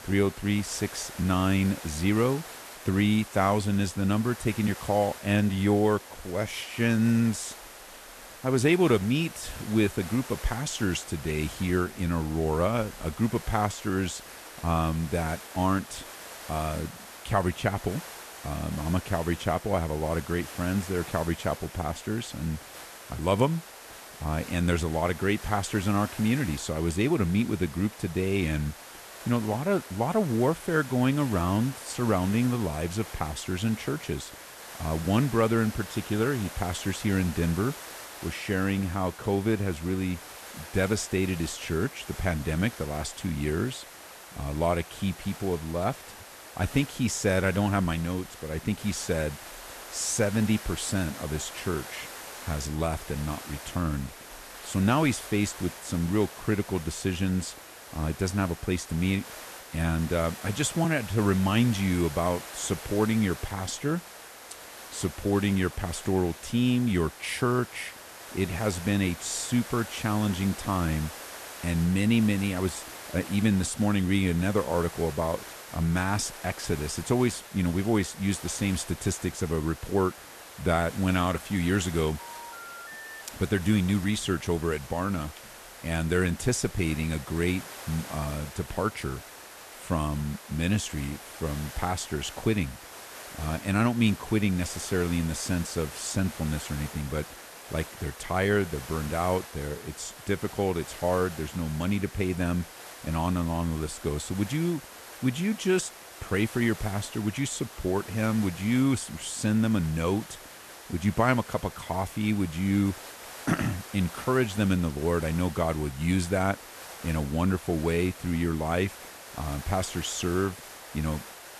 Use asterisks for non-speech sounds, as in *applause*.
690 3000 is the number. Taking your call and your questions i was able to meet with a group of pastors today here in aurora, a group of pastors um, that aren't uh, calvary chapel. Um, i'm a calvary chapel. i have a lot of great friends that are calvary chapel pastors, and i love them. Uh, and there's a lot of great pastors in our community. so i was able to meet with a group today and, you know, a lot, of, a lot of warfare going around surrounding the lives of pastors and churches. Uh, one brother in particular, he pastors here in denver. Was sharing how COVID has really devastated his church, the pandemic the last two years. Uh, a lot of key people have left. I think he said, I don't have my notes, but I think he said 70% of his church has left and not returned. So now he's faced with some real critical decisions. It uh, doesn't have a place to meet. And uh, I just wanted to remind you about supporting your pastor, supporting your pastoral team, your church. It has been a super challenging time, and many, many. I was uh, even this morning reading another article about a mass exodus. It's always, you know, we've always used the same statistics of a report that went out a few years ago, but they're doing new research over at Barna, and they're anticipating a great uh, departure from ministry, from pastors quitting. Uh, and I don't mean quitting necessarily in the sense of sinfulness or anything, but. Like they're tired, they're burned out. they're it's difficult. It's hard. There's no money to pay them, and on and on the list goes. So, would you, would you just pray for your pastor? Would you support him? Would you send them a note? Would you buy them a cup of coffee? Would you *clears throat* encourage them in the Lord? I know God will use that in a wonderful way through your life. Uh, pastors serve, you know,